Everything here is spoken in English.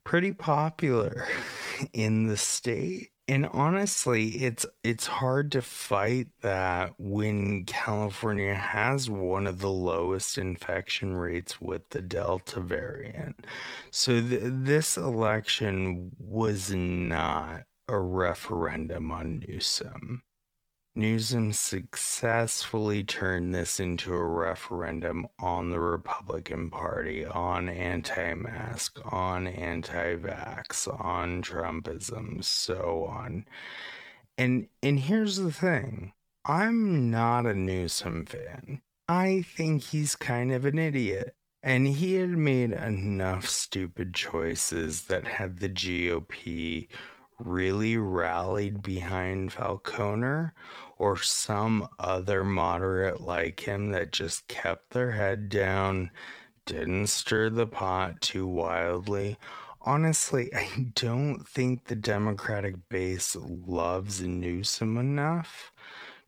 pretty popular in the state. And honestly, it's, it's hard to fight that when California has one of the lowest infection rates with the Delta variant. So, th- this election was not a referendum on Newsom. Newsom successfully turned this into a referendum on the Republican Party, on anti mask, on anti vax, on Trumpism, so on. And, and here's the thing. I'm not a Newsom fan. I think he's kind of an idiot. And he had made enough stupid choices that had the GOP really rallied behind Falconer or some other moderate like him that just kept their head down, didn't stir the pot too wildly. Honestly, I don't think the Democratic base loves Newsom enough